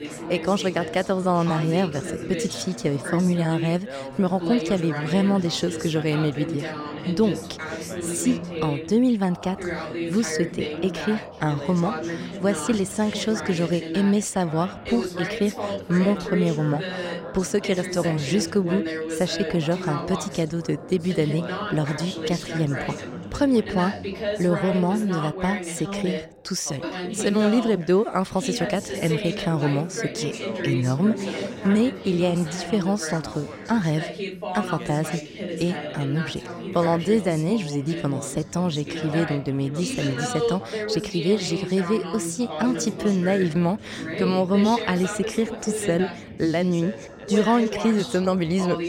Et quand je regarde 14 ans en arrière vers cette petite fille qui avait formulé un rêve, je me rends compte qu'il y avait vraiment des choses que j'aurais aimé lui dire. Donc, si en 2024, vous souhaitez écrire un roman. Voici les 5 choses que j'aurais aimé savoir pour écrire mon premier roman. Pour ceux qui resteront jusqu'au bout, sachez que j'offre un petit cadeau de début d'année lors du quatrième point. Premier point, le roman ne va pas s'écrire tout seul. Selon Livre Hebdo, un Français sur quatre aimerait écrire un roman, ce qui est énorme, mais il y a une différence entre un rêve, un fantasme, et un objet. Pendant des années, je vous ai dit pendant sept ans, j'écrivais, donc de mes 10 à mes 17 ans, j'écrivais, j'y rêvais aussi un petit peu naïvement que mon roman allait s'écrire tout seul, la nuit, durant une crise de somnambulisme